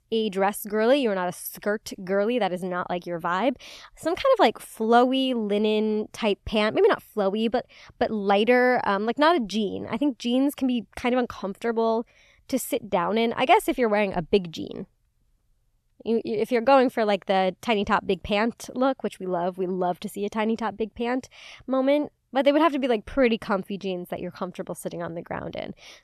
a dress girly, you're not a skirt girly that is not like your vibe. Some kind of like flowy linen type pant. Maybe not flowy, but but lighter, um like not a jean. I think jeans can be kind of uncomfortable to sit down in. I guess if you're wearing a big jean if you're going for like the tiny top big pant look which we love we love to see a tiny top big pant moment but they would have to be like pretty comfy jeans that you're comfortable sitting on the ground in